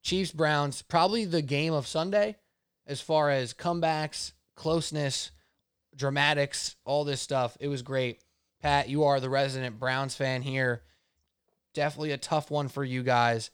Chiefs, Browns, probably the game of Sunday as far as comebacks, closeness, dramatics, all this stuff. It was great. Pat, you are the resident Browns fan here. Definitely a tough one for you guys.